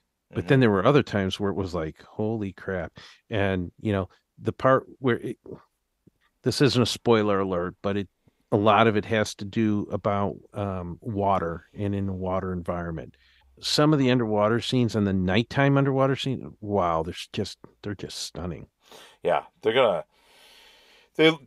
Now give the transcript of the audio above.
but then there were other times where it was like, "Holy crap!" And you know, the part where it, this isn't a spoiler alert, but it a lot of it has to do about um, water and in a water environment some of the underwater scenes and the nighttime underwater scene wow there's just they're just stunning yeah they're gonna they